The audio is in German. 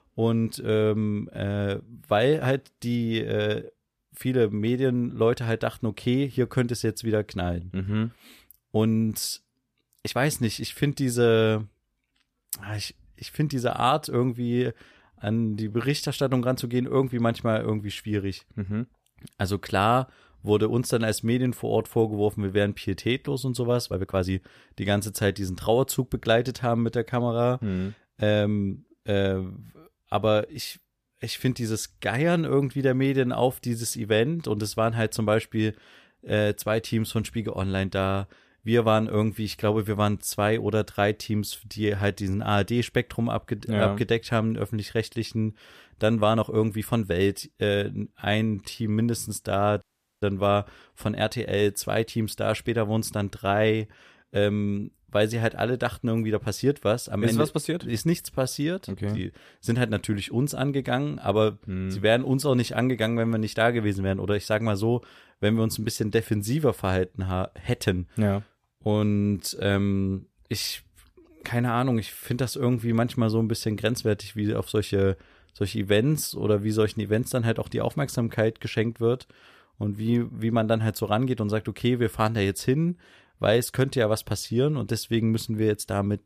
Und ähm, äh, weil halt die äh, viele Medienleute halt dachten, okay, hier könnte es jetzt wieder knallen. Mhm. Und ich weiß nicht, ich finde diese ich, ich finde diese Art, irgendwie an die Berichterstattung ranzugehen, irgendwie manchmal irgendwie schwierig. Mhm. Also klar wurde uns dann als Medien vor Ort vorgeworfen, wir wären Pietätlos und sowas, weil wir quasi die ganze Zeit diesen Trauerzug begleitet haben mit der Kamera. Mhm. Ähm, äh, aber ich, ich finde dieses Geiern irgendwie der Medien auf dieses Event und es waren halt zum Beispiel äh, zwei Teams von Spiegel Online da. Wir waren irgendwie, ich glaube, wir waren zwei oder drei Teams, die halt diesen ARD-Spektrum abgede- ja. abgedeckt haben, den öffentlich-rechtlichen. Dann war noch irgendwie von Welt äh, ein Team mindestens da. Dann war von RTL zwei Teams da. Später wurden es dann drei, ähm, weil sie halt alle dachten, irgendwie da passiert was. Am ist Ende was passiert? Ist nichts passiert? Okay. Die sind halt natürlich uns angegangen, aber hm. sie wären uns auch nicht angegangen, wenn wir nicht da gewesen wären. Oder ich sag mal so, wenn wir uns ein bisschen defensiver verhalten ha- hätten. Ja. Und ähm, ich keine Ahnung, ich finde das irgendwie manchmal so ein bisschen grenzwertig, wie auf solche solche Events oder wie solchen Events dann halt auch die Aufmerksamkeit geschenkt wird und wie wie man dann halt so rangeht und sagt, okay, wir fahren da jetzt hin, weil es könnte ja was passieren und deswegen müssen wir jetzt da mit